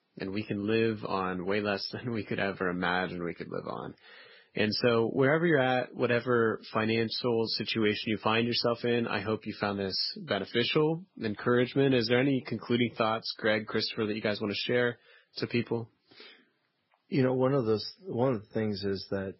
and we can live on way less than we could ever imagine we could live on. And so, wherever you're at, whatever financial situation you find yourself in, I hope you found this beneficial. Encouragement. Is there any concluding thoughts, Greg, Christopher, that you guys want to share to people? You know, one of those one of the things is that